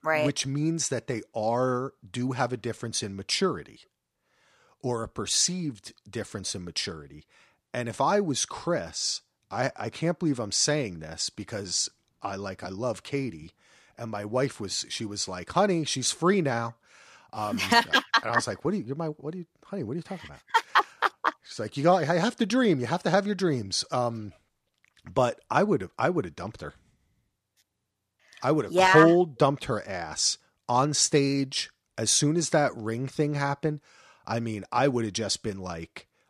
Right. Which means that they are do have a difference in maturity, or a perceived difference in maturity. And if I was Chris, I, I can't believe I'm saying this because I like I love Katie, and my wife was she was like, "Honey, she's free now," um, and I was like, "What do you? are my? What do you? Honey, what are you talking about?" Like you got, I have to dream. You have to have your dreams. Um, but I would have, I would have dumped her. I would have cold dumped her ass on stage as soon as that ring thing happened. I mean, I would have just been like,